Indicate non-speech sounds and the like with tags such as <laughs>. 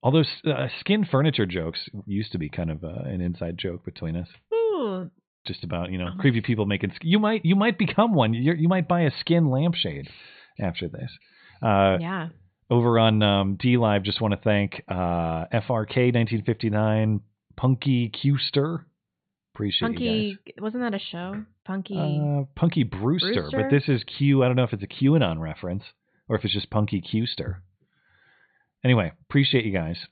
All those uh, skin furniture jokes used to be kind of uh, an inside joke between us. Ooh. Just about you know oh creepy people making. Skin. You might you might become one. You're, you might buy a skin lampshade <laughs> after this. Uh, yeah. Over on um, D Live, just want to thank uh, FRK1959, Punky Quster. Appreciate Punky, you guys. Wasn't that a show, Punky? Uh, Punky Brewster, Brewster. But this is Q. I don't know if it's a QAnon reference or if it's just Punky Quster anyway appreciate you guys